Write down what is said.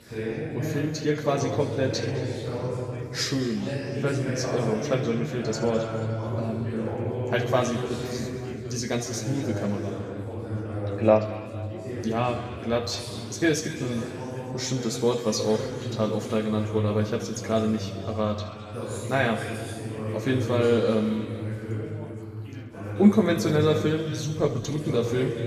und filmt hier quasi komplett schön. Ich weiß nicht, wie ich es äh, umschreiben soll, mir fehlt das Wort. Ähm, halt quasi äh, diese ganze smooth Kamera. Glatt. Ja, glatt. Es gibt, es gibt ein Bestimmtes Wort, was auch total oft da genannt wurde, aber ich hab's jetzt gerade nicht parat. Naja, auf jeden Fall, ähm, unkonventioneller Film, super bedrückender Film,